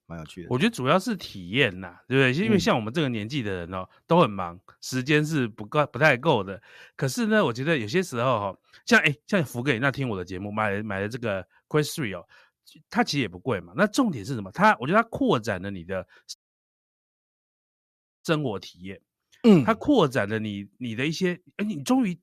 蛮有趣的。我觉得主要是体验呐、啊，对不对？因为像我们这个年纪的人哦，嗯、都很忙，时间是不够，不太够的。可是呢，我觉得有些时候哈、哦，像哎，像福格，那听我的节目，买买了这个 Questree 哦，它其实也不贵嘛。那重点是什么？它，我觉得它扩展了你的生活体验。嗯，它扩展了你你的一些，哎，你终于